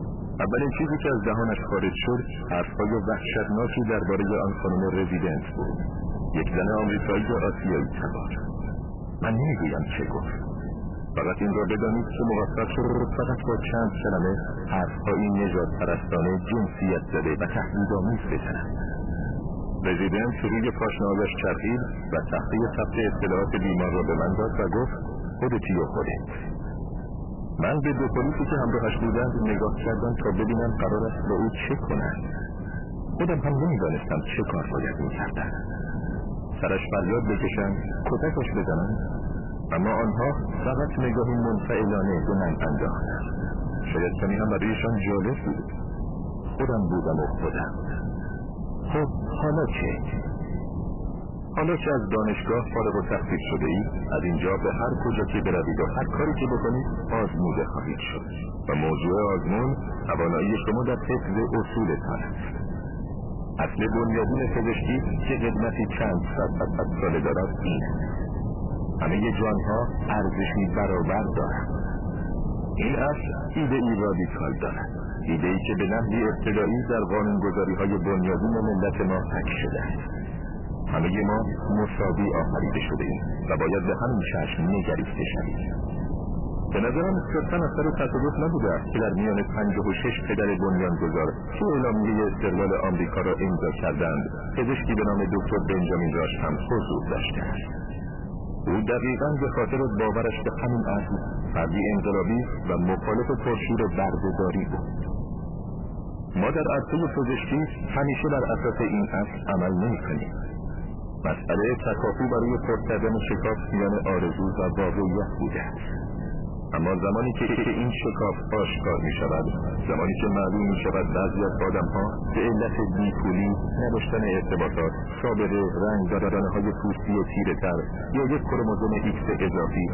اولین چیزی که از دهانش خارج شد حرفهای وحشتناکی درباره آن خانم رزیدنت بود یک زن آمریکایی آسیایی تبار من نمیگویم چه گفت فقط این را بدانید که موفق شد فقط با چند کلمه حرفهایی نجات پرستانه جنسیت زده و تهدیدآمیز بزند رزیدنت روی پاشنهایش چرخید و تخته ثبت اطلاعات بیمار را به من داد و گفت خودتی و خودت من به دو پلیسی که همراهش بودند نگاه کردم تا ببینم قرار است با او چه کنند. خودم هم نمیدانستم چه کار باید می کردند. سرش فریاد بکشند، کتکش بزنند، اما آنها فقط نگاهی منفعلانه به من انداختند. شاید کمی هم برایشان جالب بود. خودم بودم و خودم. خب، حالا چه؟ حالا که از دانشگاه فارغ و تحصیل شده اید، از اینجا به هر کجا که بروید و هر کاری که بکنید آزموده خواهید شد و موضوع آزمون توانایی شما در حفظ اصولتان است. اصل بنیادین پزشکی که قدمتی چند صد ساله دارد این است. همه جانها ارزشی برابر دارند. این اصل ایده ای رادیکال دارد. ایده ای که به نحوی ابتدایی در قانونگذاری های بنیادین ملت ما حک شده است. همه ما مساوی آفریده شده ایم و باید به همین چشم نگریسته شویم. به نظرم صرفا از سر تصادف نبوده است که در میان 56 پدر بنیانگذار که اعلامیه استقلال آمریکا را امضا کردند، پزشکی به نام دکتر بنجامین راش هم حضور داشته است. او دقیقاً به خاطر باورش به همین اصل فردی انقلابی و مخالف پرشور بردهداری بود. ما در عرصه پزشکی همیشه بر اساس این اصل عمل نمی کنیم. مسئله تکاپو برای پر کردن شکاف میان آرزو و واقعیت بوده است. اما زمانی که این شکاف آشکار می شود، زمانی که معلوم می شود بعضی از آدمها به علت بیپولی، نداشتن ارتباطات، سابقه، رنگ دانه های پوستی تیره تر یا یک کروموزوم ایکس اضافی